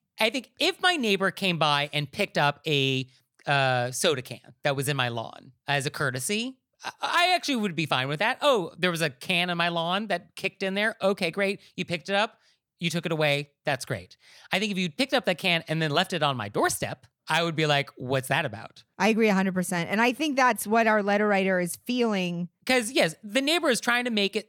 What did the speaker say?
I think if my neighbor came by and picked up a uh, soda can that was in my lawn as a courtesy, I actually would be fine with that. Oh, there was a can in my lawn that kicked in there. Okay, great. You picked it up. You took it away. That's great. I think if you picked up that can and then left it on my doorstep, I would be like, what's that about? I agree 100%. And I think that's what our letter writer is feeling. Because, yes, the neighbor is trying to make it